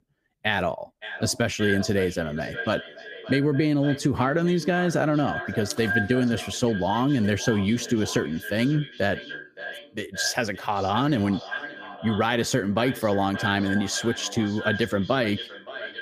at all especially in today's mma but maybe we're being a little too hard on these guys i don't know because they've been doing this for so long and they're so used to a certain thing that it just hasn't caught on and when you ride a certain bike for a long time and then you switch to a different bike